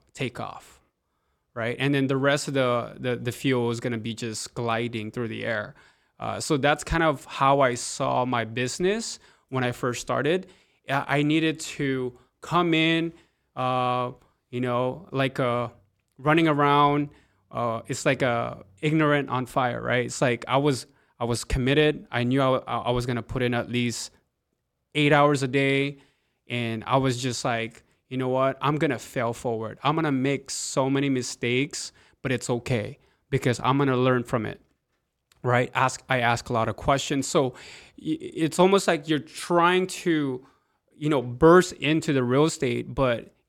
takeoff right and then the rest of the the, the fuel is going to be just gliding through the air uh, so that's kind of how i saw my business when i first started i needed to come in uh you know like uh running around uh it's like uh ignorant on fire right it's like i was i was committed i knew i, w- I was going to put in at least Eight hours a day, and I was just like, you know what? I'm gonna fail forward. I'm gonna make so many mistakes, but it's okay because I'm gonna learn from it, right? Ask I ask a lot of questions, so it's almost like you're trying to, you know, burst into the real estate. But